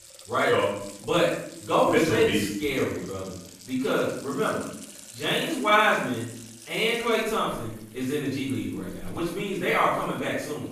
right they are. but golden Mitchell state be. is scary brother because remember james wiseman and clay thompson is in the g league right now which means they are coming back soon